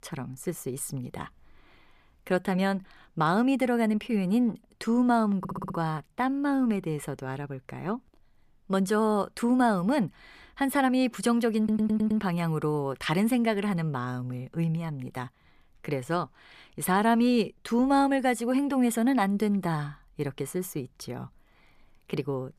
쓸수 있습니다. 그렇다면, 마음이 들어가는 표현인 두 마음과 딴 마음에 대해서도 알아볼까요? 먼저, 두 마음은 한 사람이 부정적인 방향으로 다른 생각을 하는 마음을 의미합니다. 그래서 사람이 두 마음을 가지고 행동해서는 안 된다 이렇게 쓸수 있지요 그리고